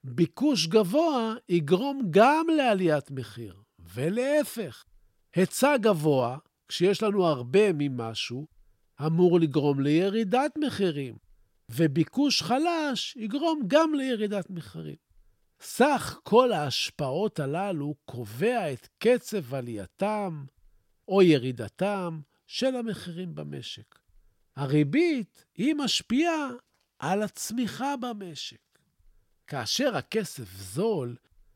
ביקוש גבוה יגרום גם לעליית מחיר, ולהפך. היצע גבוה, כשיש לנו הרבה ממשהו, אמור לגרום לירידת מחירים. וביקוש חלש יגרום גם לירידת מחירים. סך כל ההשפעות הללו קובע את קצב עלייתם או ירידתם של המחירים במשק. הריבית היא משפיעה על הצמיחה במשק. כאשר הכסף זול,